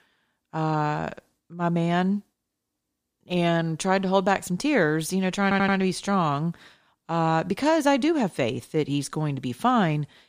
uh my man and tried to hold back some tears, you know, trying to be strong. Uh because I do have faith that he's going to be fine.